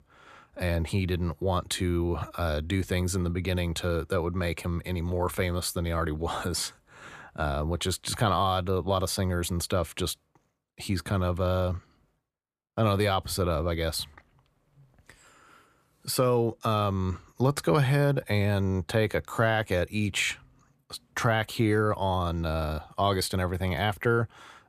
and he didn't want to, uh, do things in the beginning to, that would make him any more famous than he already was. Uh, which is just kind of odd. A lot of singers and stuff, just, he's kind of, uh, I don't know the opposite of, I guess. So, um, let's go ahead and take a crack at each track here on, uh, August and everything after